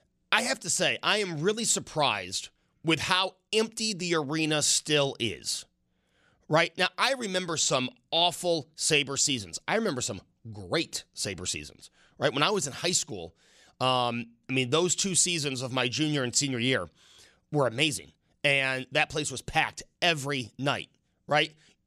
I have to say, I am really surprised with how empty the arena still is. Right now, I remember some awful Sabre seasons. I remember some great Sabre seasons. Right when I was in high school, um, I mean, those two seasons of my junior and senior year were amazing, and that place was packed every night. Right.